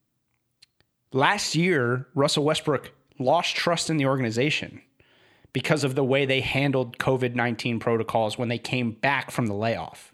last year, Russell Westbrook lost trust in the organization because of the way they handled COVID 19 protocols when they came back from the layoff.